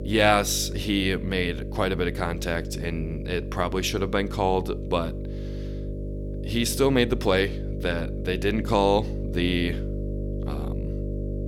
yes, he made quite a bit of contact and it probably should have been called, but he still made the play that they didn't call the um